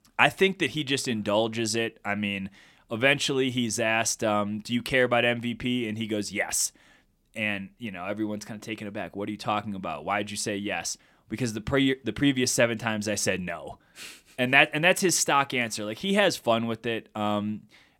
I think that he just indulges it. I mean, eventually he's asked, um, do you care about MVP? And he goes, Yes. And, you know, everyone's kind of taken aback. What are you talking about? Why'd you say yes? Because the pre the previous seven times I said no. And that and that's his stock answer. Like he has fun with it. Um